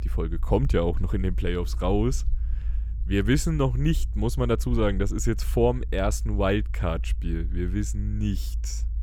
die Folge kommt ja auch noch in den Playoffs raus. Wir wissen noch nicht, muss man dazu sagen, das ist jetzt vorm ersten Wildcard-Spiel. Wir wissen nicht,